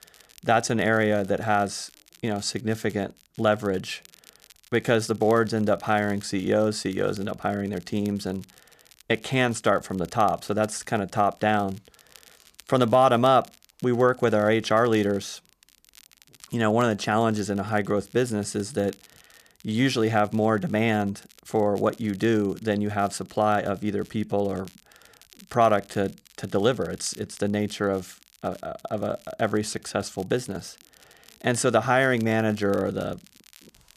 that's an area that has, you know, significant leverage because the boards end up hiring CEOs, CEOs end up hiring their teams and it can start from the top. So that's kind of top down. From the bottom up, we work with our HR leaders. You know, one of the challenges in a high growth business is that you usually have more demand for what you do than you have supply of either people or product to to deliver. It's it's the nature of of, a, of a, every successful business and so the hiring manager or the